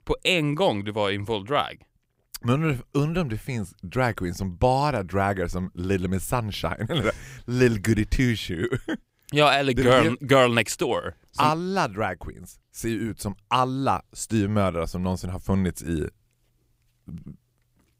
på en gång du var i full drag. Men undrar, undrar om det finns dragqueens som bara draggar som little miss sunshine eller little goodie shoe Ja eller girl, girl next door som Alla drag queens ser ju ut som alla styvmödrar som någonsin har funnits i